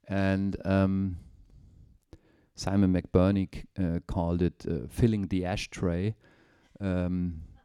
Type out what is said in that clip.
And um, Simon McBurney c- uh, called it uh, filling the ashtray, um,